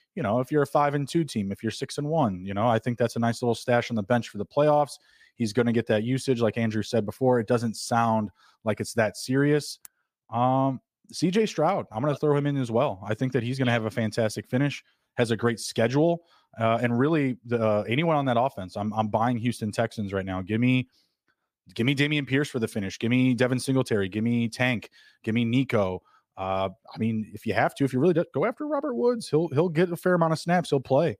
you know, if you're a five and two team, if you're six and one, you know, I think that's a nice little stash on the bench for the playoffs. He's going to get that usage, like Andrew said before. It doesn't sound like it's that serious. Um, C.J. Stroud, I'm going to throw him in as well. I think that he's going to have a fantastic finish has a great schedule uh, and really the, uh, anyone on that offense I'm, I'm buying Houston Texans right now give me give me Damian Pierce for the finish give me Devin Singletary give me Tank give me Nico uh, I mean if you have to if you really do, go after Robert Woods he'll he'll get a fair amount of snaps he'll play